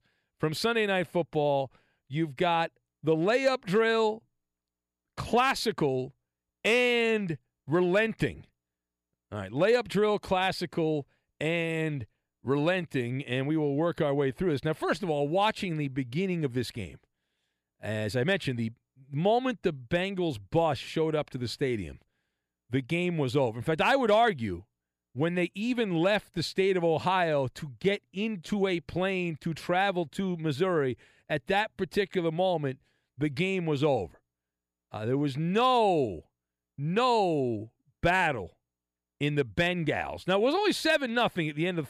from Sunday night football: you've got the layup drill, classical, and. Relenting. All right. Layup drill, classical and relenting, and we will work our way through this. Now, first of all, watching the beginning of this game, as I mentioned, the moment the Bengals' bus showed up to the stadium, the game was over. In fact, I would argue when they even left the state of Ohio to get into a plane to travel to Missouri, at that particular moment, the game was over. Uh, there was no no battle in the Bengals. Now it was only 7 0 at the end of